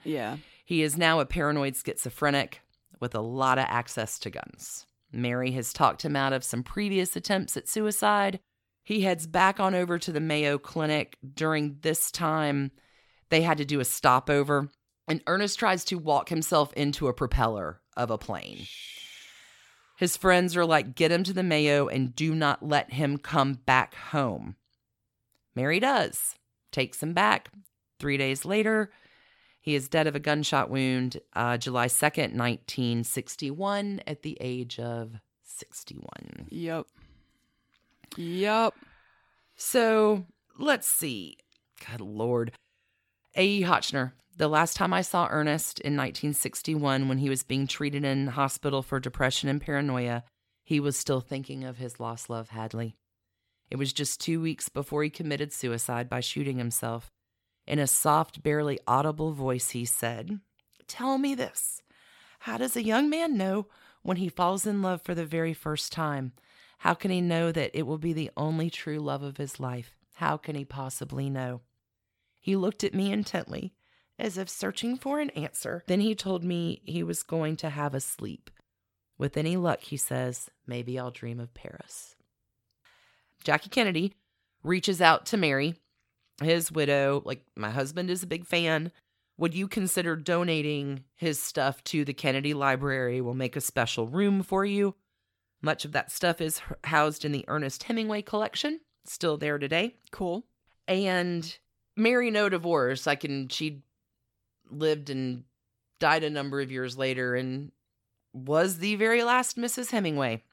Yeah, he is now a paranoid schizophrenic with a lot of access to guns. Mary has talked him out of some previous attempts at suicide. He heads back on over to the Mayo Clinic. During this time, they had to do a stopover, and Ernest tries to walk himself into a propeller of a plane. His friends are like, Get him to the Mayo and do not let him come back home. Mary does, takes him back. Three days later, he is dead of a gunshot wound uh, july second nineteen sixty one at the age of sixty one yep yep so let's see. god lord a e hochner the last time i saw ernest in nineteen sixty one when he was being treated in hospital for depression and paranoia he was still thinking of his lost love hadley it was just two weeks before he committed suicide by shooting himself. In a soft, barely audible voice, he said, Tell me this. How does a young man know when he falls in love for the very first time? How can he know that it will be the only true love of his life? How can he possibly know? He looked at me intently, as if searching for an answer. Then he told me he was going to have a sleep. With any luck, he says, maybe I'll dream of Paris. Jackie Kennedy reaches out to Mary. His widow, like my husband, is a big fan. Would you consider donating his stuff to the Kennedy Library? We'll make a special room for you. Much of that stuff is housed in the Ernest Hemingway collection. Still there today. Cool. And Mary, no divorce. I can. She lived and died a number of years later, and was the very last Mrs. Hemingway.